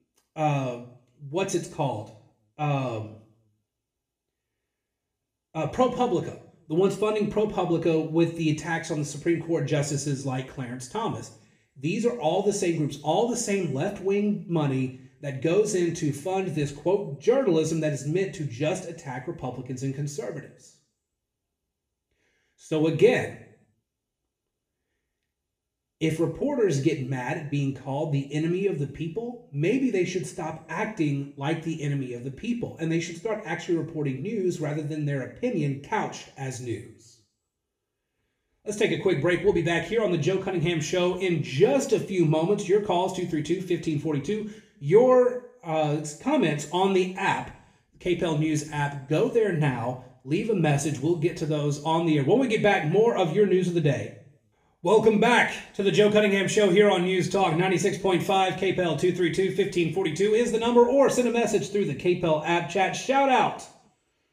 uh, What's it called? Um, uh, ProPublica, the ones funding ProPublica with the attacks on the Supreme Court justices like Clarence Thomas. These are all the same groups, all the same left wing money that goes in to fund this quote journalism that is meant to just attack Republicans and conservatives. So again, if reporters get mad at being called the enemy of the people, maybe they should stop acting like the enemy of the people and they should start actually reporting news rather than their opinion couched as news. Let's take a quick break. We'll be back here on the Joe Cunningham Show in just a few moments. Your calls, 232 1542. Your uh, comments on the app, the KPL News app, go there now. Leave a message. We'll get to those on the air. When we get back, more of your news of the day. Welcome back to the Joe Cunningham show here on News Talk 96.5 KPL 232 1542 is the number or send a message through the KPL app chat shout out